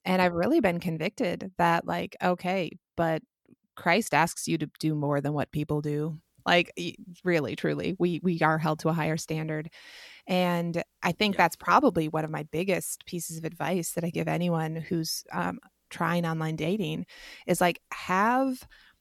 and I've really been convicted that like okay, but Christ asks you to do more than what people do like really truly we we are held to a higher standard, and I think that's probably one of my biggest pieces of advice that I give anyone who's um trying online dating is like have